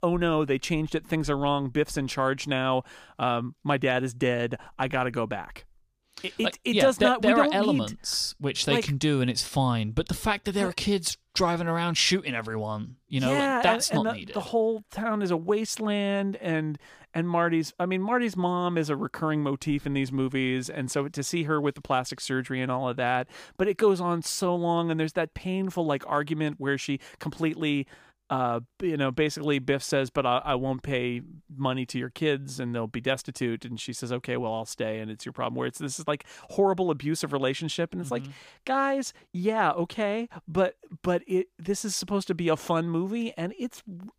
oh no, they changed it. Things are wrong. Biff's in charge now. Um, my dad is dead. I gotta go back. It, like, it, it yeah, does there, not. There are elements need, which they like, can do, and it's fine. But the fact that there like, are kids driving around shooting everyone, you know, yeah, like, that's and, not and the, needed. The whole town is a wasteland, and and Marty's. I mean, Marty's mom is a recurring motif in these movies, and so to see her with the plastic surgery and all of that, but it goes on so long, and there's that painful like argument where she completely. Uh, you know, basically Biff says, but I, I won't pay money to your kids and they'll be destitute. And she says, okay, well I'll stay. And it's your problem where it's, this is like horrible abusive relationship. And it's mm-hmm. like, guys, yeah. Okay. But, but it, this is supposed to be a fun movie and it's,